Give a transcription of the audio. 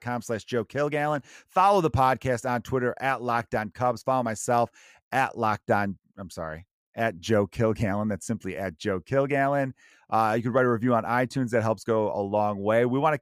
slash Joe Kilgallen. Follow the podcast on Twitter at Lockdown Cubs. Follow myself at Lockdown, I'm sorry, at Joe Kilgallen. That's simply at Joe Kilgallen. Uh, you can write a review on iTunes. That helps go a long way. We want to